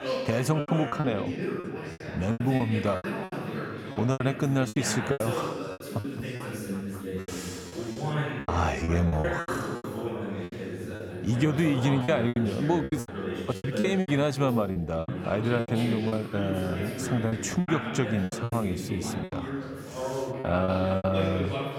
대성 통곡하네요. 멘붕어니다 오늘 안에 끝날 수 있을까요? 아 이게 뭐 이겨도 이기는 게 아니군요 뭐 그, 어차피 게임이긴 하지만 말입니다 아이들한테는 정말 에, 상당히 충격적인 상황일 수 있습니다 아